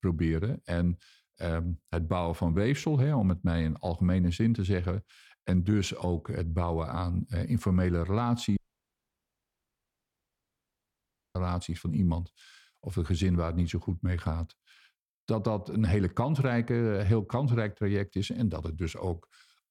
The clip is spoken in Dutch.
En eh, het bouwen van weefsel, hè, om het mij in algemene zin te zeggen. En dus ook het bouwen aan eh, informele relaties. relaties van iemand. Of een gezin waar het niet zo goed mee gaat. Dat dat een hele kansrijke, heel kansrijk traject is. En dat het dus ook